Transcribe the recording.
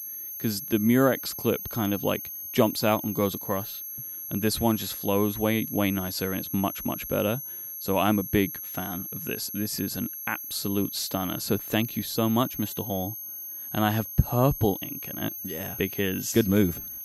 the Murex clip kind of like jumps out and goes across, and this one just flows way, way nicer, and it's much, much better. So I'm a big fan of this. This is an absolute stunner. So thank you so much, Mr. Hall. And I have purple ink in it. Yeah. Because. Good move.